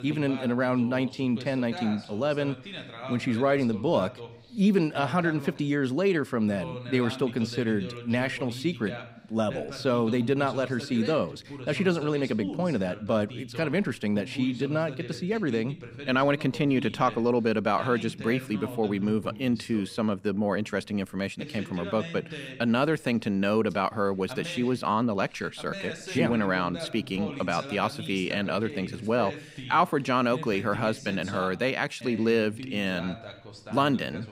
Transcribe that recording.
even in, in around 1910 1911 when she's writing the book even 150 years later from then they were still considered national secret Level. So they did not let her see those. Now she doesn't really make a big point of that, but it's kind of interesting that she did not get to see everything. And I want to continue to talk a little bit about her just briefly before we move into some of the more interesting information that came from her book. But another thing to note about her was that she was on the lecture circuit. She yeah. went around speaking about theosophy and other things as well. Alfred John Oakley, her husband and her, they actually lived in London